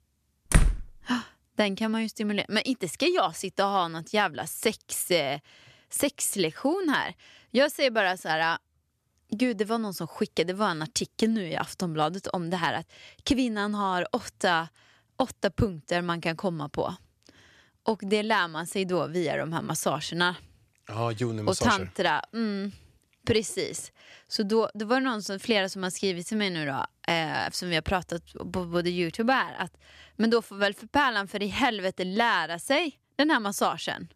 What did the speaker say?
Den kan man ju stimulera. Men inte ska jag sitta och ha något jävla sex, sexlektion här. Jag säger bara så här, gud det var någon som skickade, det var en artikel nu i Aftonbladet om det här att kvinnan har åtta, åtta punkter man kan komma på. Och det lär man sig då via de här massagerna. Ah, ja, yoni Och tantra. Mm, precis. Så då, då var det någon, som, flera som har skrivit till mig nu då, eh, eftersom vi har pratat på, på både YouTube och här, att men då får väl Pärlan för i helvete lära sig den här massagen.